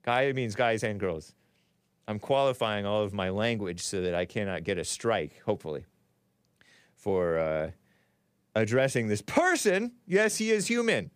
Guy means guys and girls. I'm qualifying all of my language so that I cannot get a strike. Hopefully, for uh, addressing this person. Yes, he is human.